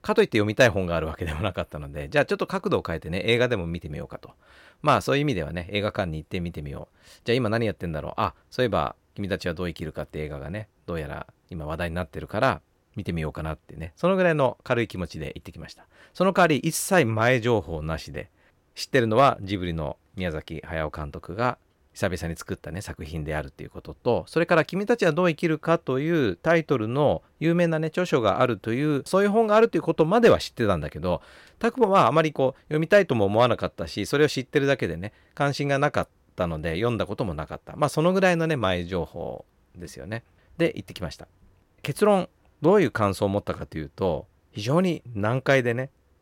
かといって読みたい本があるわけでもなかったので、じゃあちょっと角度を変えてね、映画でも見てみようかと。まあそういう意味ではね、映画館に行って見てみよう。じゃあ今何やってんだろう。あ、そういえば君たちはどう生きるかって映画がね、どうやら今話題になってるから、見ててみようかなってね。そのぐらいの軽い気持ちで行ってきました。その代わり一切前情報なしで知ってるのはジブリの宮崎駿監督が久々に作った、ね、作品であるっていうこととそれから「君たちはどう生きるか」というタイトルの有名な、ね、著書があるというそういう本があるということまでは知ってたんだけど拓馬はあまりこう読みたいとも思わなかったしそれを知ってるだけでね関心がなかったので読んだこともなかったまあそのぐらいの、ね、前情報ですよね。で行ってきました。結論どういう感想を持ったかというと非常に難解でね